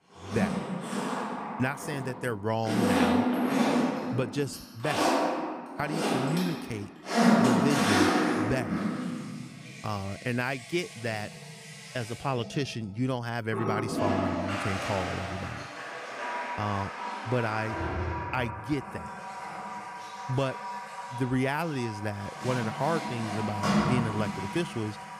better not saying that they're wrong now but just better how do you communicate the vision better uh, and i get that as a politician you don't have everybody's phone number you can't call everybody uh, but i i get that but the reality is that one of the hard things about being an elected official is